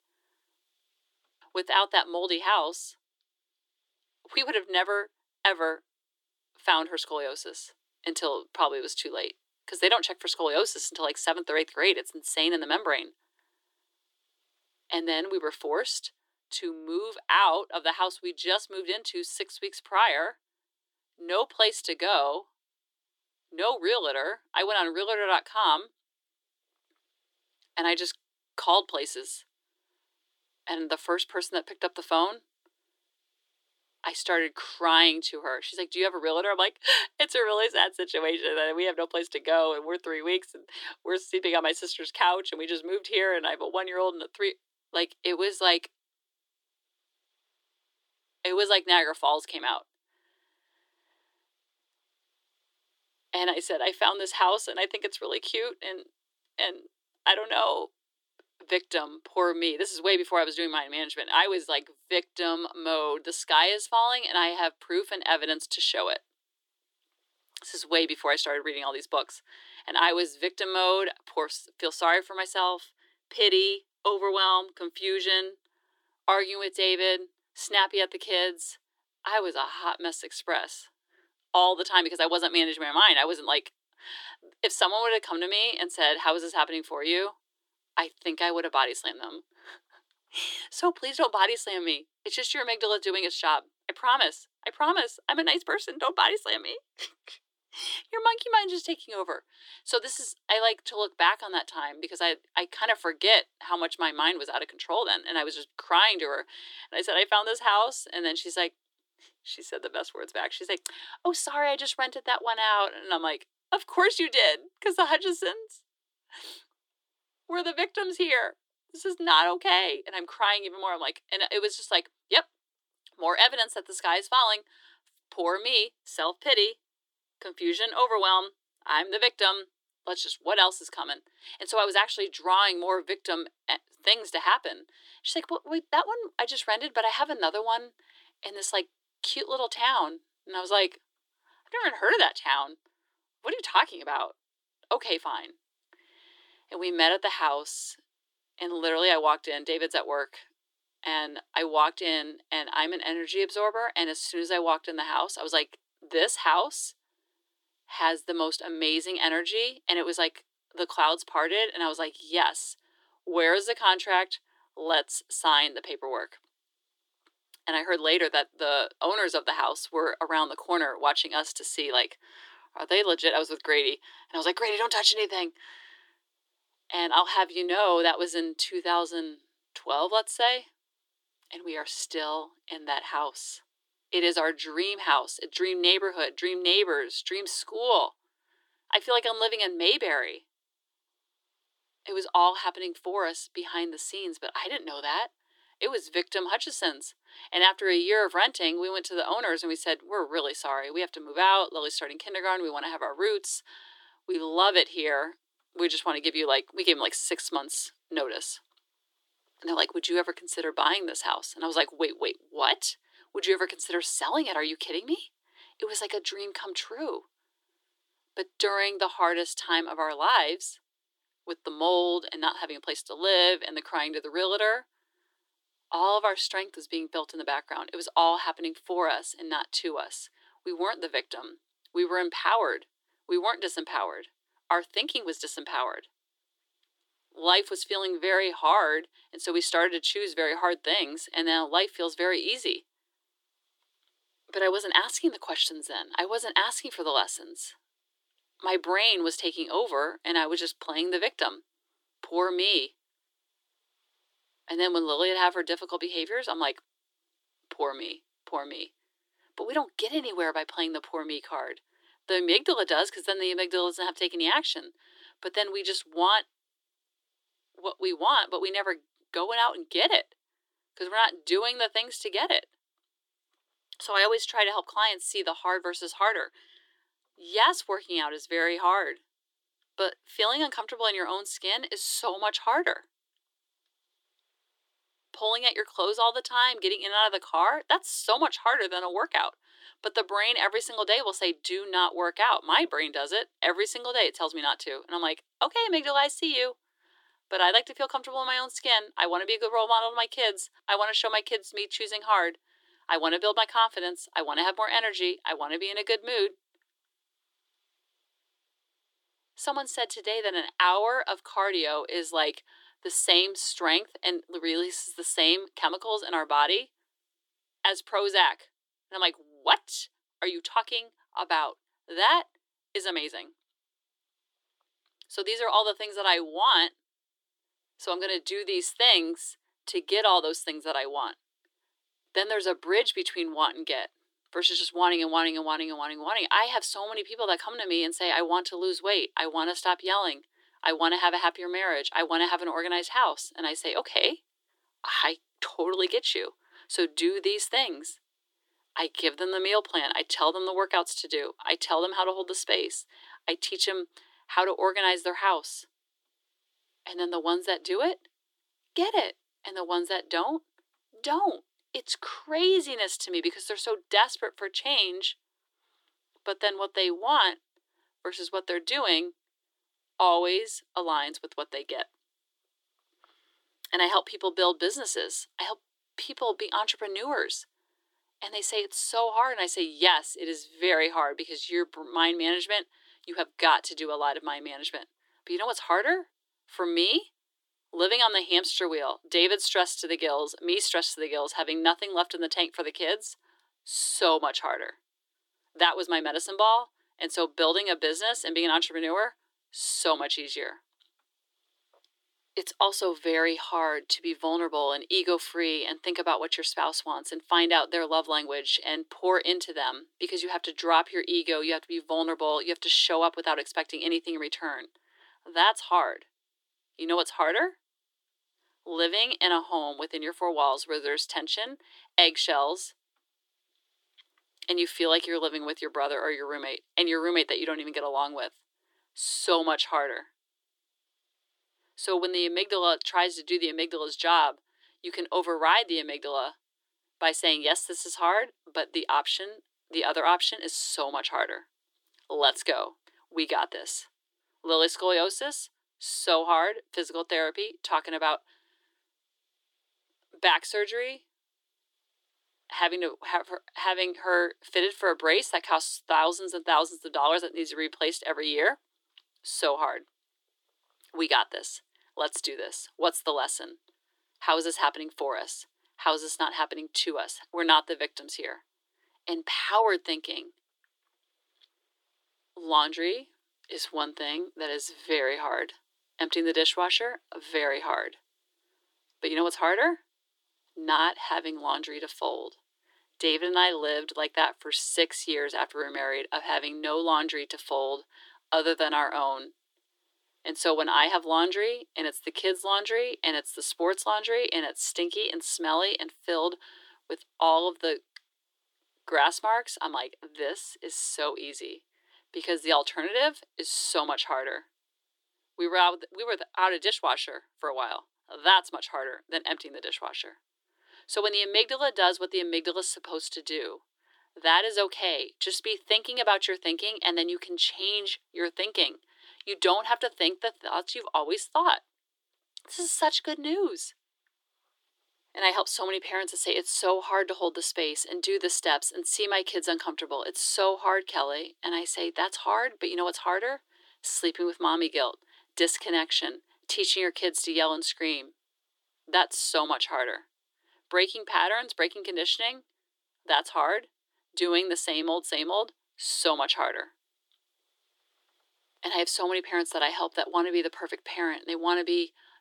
Without that moldy house, we would have never, ever found her scoliosis until probably it was too late because they don't check for scoliosis until like seventh or eighth grade. It's insane in the membrane. And then we were forced to move out of the house we just moved into six weeks prior. No place to go. No realtor. I went on realtor.com and I just called places. And the first person that picked up the phone, I started crying to her. She's like, do you have a realtor? I'm like, it's a really sad situation. We have no place to go and we're three weeks and we're sleeping on my sister's couch and we just moved here and I have a one-year-old and a three like it was like it was like Niagara Falls came out and i said i found this house and i think it's really cute and and i don't know victim poor me this is way before i was doing my management i was like victim mode the sky is falling and i have proof and evidence to show it this is way before i started reading all these books and i was victim mode poor feel sorry for myself pity Overwhelm, confusion, arguing with David, snappy at the kids. I was a hot mess express all the time because I wasn't managing my mind. I wasn't like, if someone would have come to me and said, How is this happening for you? I think I would have body slammed them. so please don't body slam me. It's just your amygdala doing its job. I promise. I promise. I'm a nice person. Don't body slam me. your monkey mind is just taking over. So, this is, I like to look back on that time because I, I kind of forget how much my mind was out of control then. And I was just crying to her. And I said, I found this house. And then she's like, she said the best words back. She's like, oh, sorry, I just rented that one out. And I'm like, of course you did, because the Hutchinsons were the victims here. This is not okay. And I'm crying even more. I'm like, and it was just like, yep, more evidence that the sky is falling. Poor me, self pity, confusion, overwhelm. I'm the victim. Let's just. What else is coming? And so I was actually drawing more victim things to happen. She's like, "What? Well, wait, that one I just rented, but I have another one in this like cute little town." And I was like, "I've never heard of that town. What are you talking about?" Okay, fine. And we met at the house, and literally I walked in. David's at work, and I walked in, and I'm an energy absorber. And as soon as I walked in the house, I was like, "This house." has the most amazing energy and it was like the clouds parted and i was like yes where is the contract let's sign the paperwork and i heard later that the owners of the house were around the corner watching us to see like are they legit i was with Grady and i was like Grady don't touch anything and i'll have you know that was in 2012 let's say and we are still in that house it is our dream house, a dream neighborhood, dream neighbors, dream school. I feel like I'm living in Mayberry. It was all happening for us behind the scenes, but I didn't know that. It was Victim Hutchison's. And after a year of renting, we went to the owners and we said, We're really sorry. We have to move out. Lily's starting kindergarten. We want to have our roots. We love it here. We just want to give you like, we gave them like six months' notice. And they're like, Would you ever consider buying this house? And I was like, Wait, wait, what? Would you ever consider selling it? Are you kidding me? It was like a dream come true. But during the hardest time of our lives, with the mold and not having a place to live and the crying to the realtor, all of our strength was being built in the background. It was all happening for us and not to us. We weren't the victim. We were empowered. We weren't disempowered. Our thinking was disempowered. Life was feeling very hard. And so we started to choose very hard things. And now life feels very easy. But I wasn't asking the questions then. I wasn't asking for the lessons. My brain was taking over and I was just playing the victim. Poor me. And then when Lily had have her difficult behaviors, I'm like, poor me, poor me. But we don't get anywhere by playing the poor me card. The amygdala does because then the amygdala doesn't have to take any action. But then we just want what we want, but we never go out and get it because we're not doing the things to get it. So, I always try to help clients see the hard versus harder. Yes, working out is very hard, but feeling uncomfortable in your own skin is so much harder. Pulling at your clothes all the time, getting in and out of the car, that's so much harder than a workout. But the brain every single day will say, do not work out. My brain does it every single day. It tells me not to. And I'm like, okay, Amygdala, I see you. But I like to feel comfortable in my own skin. I wanna be a good role model to my kids. I wanna show my kids me choosing hard. I want to build my confidence. I want to have more energy. I want to be in a good mood. Someone said today that an hour of cardio is like the same strength and releases the same chemicals in our body as Prozac. And I'm like, what are you talking about? That is amazing. So these are all the things that I want. So I'm going to do these things to get all those things that I want. Then there's a bridge between want and get versus just wanting and wanting and wanting and wanting and wanting. I have so many people that come to me and say, I want to lose weight. I want to stop yelling. I want to have a happier marriage. I want to have an organized house. And I say, Okay, I totally get you. So do these things. I give them the meal plan. I tell them the workouts to do. I tell them how to hold the space. I teach them how to organize their house. And then the ones that do it get it, and the ones that don't don't. It's craziness to me because they're so desperate for change, but then what they want versus what they're doing always aligns with what they get. And I help people build businesses, I help people be entrepreneurs, and they say it's so hard. And I say, Yes, it is very hard because your mind management, you have got to do a lot of mind management. But you know what's harder for me? Living on the hamster wheel, David stressed to the gills, me stressed to the gills, having nothing left in the tank for the kids, so much harder. That was my medicine ball. And so building a business and being an entrepreneur, so much easier. It's also very hard to be vulnerable and ego free and think about what your spouse wants and find out their love language and pour into them because you have to drop your ego. You have to be vulnerable. You have to show up without expecting anything in return. That's hard. You know what's harder? Living in a home within your four walls where there's tension, eggshells, and you feel like you're living with your brother or your roommate and your roommate that you don't even get along with, so much harder. So, when the amygdala tries to do the amygdala's job, you can override the amygdala by saying, Yes, this is hard, but the option, the other option, is so much harder. Let's go. We got this. Lily scoliosis, so hard. Physical therapy, talking about back surgery having to have her, having her fitted for a brace that costs thousands and thousands of dollars that needs to be replaced every year so hard we got this let's do this what's the lesson how is this happening for us how is this not happening to us we're not the victims here empowered thinking laundry is one thing that is very hard emptying the dishwasher very hard but you know what's harder not having laundry to fold. David and I lived like that for six years after we were married of having no laundry to fold other than our own. And so when I have laundry and it's the kids laundry and it's the sports laundry and it's stinky and smelly and filled with all of the grass marks, I'm like, this is so easy because the alternative is so much harder. We were out, with, we were out of dishwasher for a while. That's much harder than emptying the dishwasher. So when the amygdala does what the amygdala is supposed to do, that is okay. Just be thinking about your thinking and then you can change your thinking. You don't have to think the thoughts you've always thought. This is such good news. And I help so many parents to say it's so hard to hold the space and do the steps and see my kids uncomfortable. It's so hard, Kelly, and I say that's hard, but you know what's harder? Sleeping with mommy guilt, disconnection, teaching your kids to yell and scream. That's so much harder breaking patterns breaking conditioning that's hard doing the same old same old so much harder and i have so many parents that i help that want to be the perfect parent they want to be